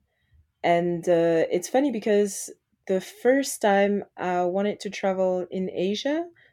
And uh, it's funny because the first time I wanted to travel in Asia, uh,